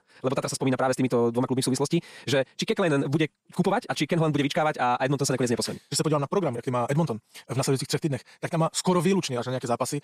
lebo Tatar sa spomína práve s týmito dvoma klubmi v súvislosti, že či Keklenen bude kupovať a či Ken Holland bude vyčkávať a Edmonton sa nakoniec neposilní. Když sa podívam na program, jak má Edmonton v nasledujúcich třech týdnech, tak tam má skoro výlučne až na nejaké zápasy